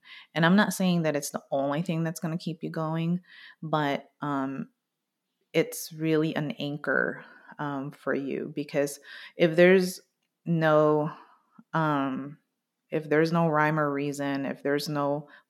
and i'm not saying that it's the only thing that's going to keep you going but um, it's really an anchor um, for you because if there's no um, if there's no rhyme or reason if there's no